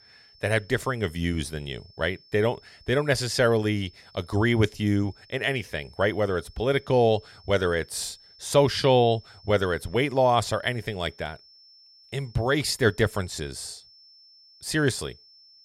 that have differing of views than you right they don't they don't necessarily agree with you in anything right whether it's political whether it's Social, whether it's weight loss or anything like that, embrace their differences. Seriously,